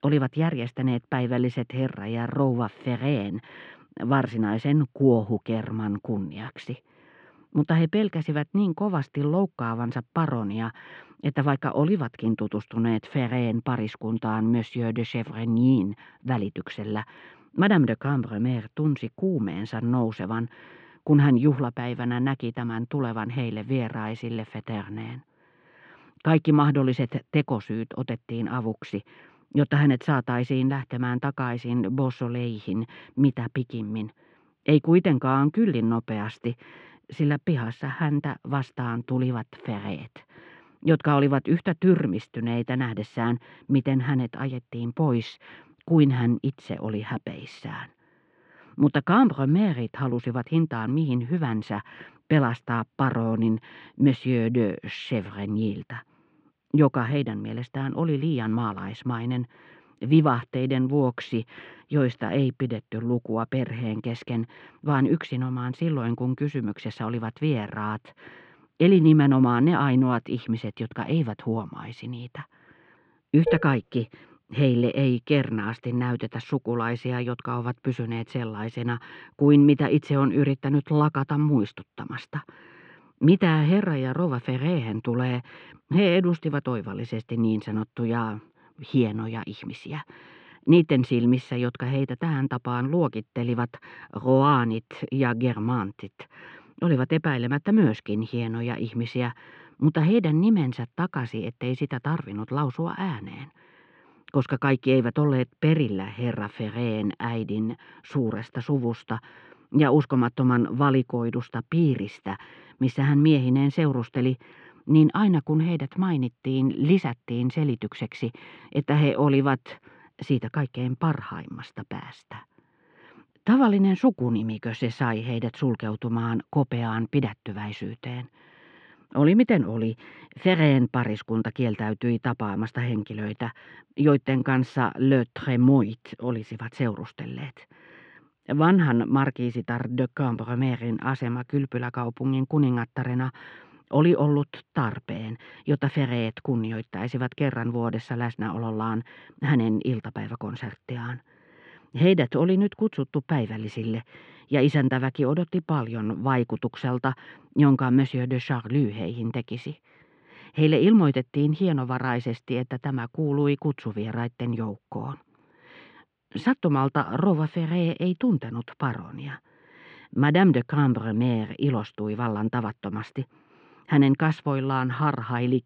olivat järjestäneet päivälliset herra ja rouva Ferén varsinaisen kuohukerman kunniaksi mutta he pelkäsivät niin kovasti loukkaavansa paronia, että vaikka olivatkin tutustuneet Fereen pariskuntaan Monsieur de Chevrenin välityksellä, Madame de Cambremer tunsi kuumeensa nousevan, kun hän juhlapäivänä näki tämän tulevan heille vieraisille Feterneen. Kaikki mahdolliset tekosyyt otettiin avuksi, jotta hänet saataisiin lähtemään takaisin bossoleihin mitä pikimmin. Ei kuitenkaan kyllin nopeasti, sillä pihassa häntä vastaan tulivat fereet, jotka olivat yhtä tyrmistyneitä nähdessään, miten hänet ajettiin pois, kuin hän itse oli häpeissään. Mutta Cambromerit halusivat hintaan mihin hyvänsä pelastaa paronin Monsieur de Chevreniltä, joka heidän mielestään oli liian maalaismainen vivahteiden vuoksi, joista ei pidetty lukua perheen kesken, vaan yksinomaan silloin, kun kysymyksessä olivat vieraat. Eli nimenomaan ne ainoat ihmiset, jotka eivät huomaisi niitä. Yhtä kaikki heille ei kernaasti näytetä sukulaisia, jotka ovat pysyneet sellaisena kuin mitä itse on yrittänyt lakata muistuttamasta. Mitä herra ja rova Ferehen tulee, he edustivat oivallisesti niin sanottuja hienoja ihmisiä. Niiden silmissä, jotka heitä tähän tapaan luokittelivat, roaanit ja germantit, olivat epäilemättä myöskin hienoja ihmisiä, mutta heidän nimensä takasi, ettei sitä tarvinnut lausua ääneen. Koska kaikki eivät olleet perillä herra Fereen äidin suuresta suvusta ja uskomattoman valikoidusta piiristä, missä hän miehineen seurusteli, niin aina kun heidät mainittiin, lisättiin selitykseksi, että he olivat siitä kaikkein parhaimmasta päästä. Tavallinen sukunimikö se sai heidät sulkeutumaan kopeaan pidättyväisyyteen. Oli miten oli, Fereen pariskunta kieltäytyi tapaamasta henkilöitä, joiden kanssa Le Tremoit olisivat seurustelleet. Vanhan markiisitar de asema kylpyläkaupungin kuningattarena oli ollut tarpeen, jota fereet kunnioittaisivat kerran vuodessa läsnäolollaan hänen iltapäiväkonserttiaan. Heidät oli nyt kutsuttu päivällisille, ja isäntäväki odotti paljon vaikutukselta, jonka Monsieur de Charlie heihin tekisi. Heille ilmoitettiin hienovaraisesti, että tämä kuului kutsuvieraiden joukkoon. Sattumalta Rova Ferret ei tuntenut paronia. Madame de Cambremer ilostui vallan tavattomasti. Hänen kasvoillaan harhaili